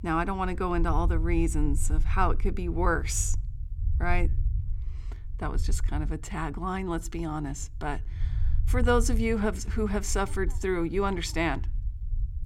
now, i don't want to go into all the reasons of how it could be worse. right? that was just kind of a tagline, let's be honest. but for those of you have, who have suffered through, you understand,